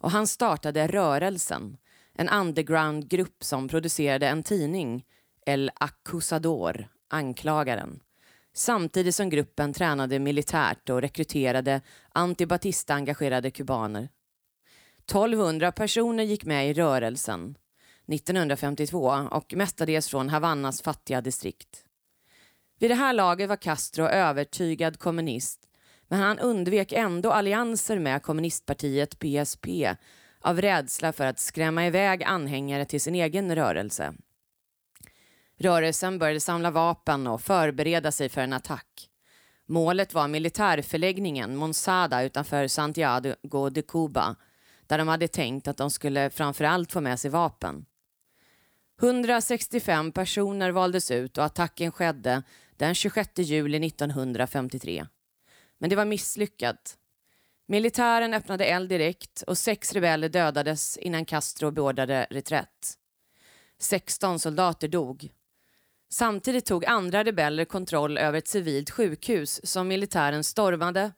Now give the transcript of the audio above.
och han startade rörelsen, en undergroundgrupp som producerade en tidning, El Acusador, Anklagaren, samtidigt som gruppen tränade militärt och rekryterade antibatista-engagerade kubaner. 1200 personer gick med i rörelsen 1952 och mestadels från Havannas fattiga distrikt. Vid det här laget var Castro övertygad kommunist, men han undvek ändå allianser med kommunistpartiet PSP av rädsla för att skrämma iväg anhängare till sin egen rörelse. Rörelsen började samla vapen och förbereda sig för en attack. Målet var militärförläggningen Monsada utanför Santiago de Cuba, där de hade tänkt att de skulle framför allt få med sig vapen. 165 personer valdes ut och attacken skedde den 26 juli 1953. Men det var misslyckat. Militären öppnade eld direkt och sex rebeller dödades innan Castro beordrade reträtt. 16 soldater dog. Samtidigt tog andra rebeller kontroll över ett civilt sjukhus som militären stormade.